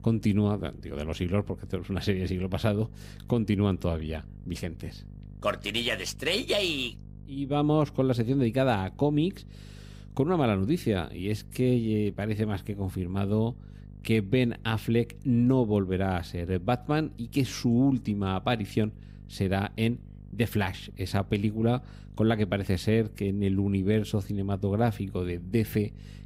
continúan, digo de los siglos porque esto es una serie de siglo pasado, continúan todavía vigentes. Cortinilla de estrella y y vamos con la sección dedicada a cómics con una mala noticia y es que parece más que confirmado que Ben Affleck no volverá a ser Batman y que su última aparición será en The Flash, esa película con la que parece ser que en el universo cinematográfico de DC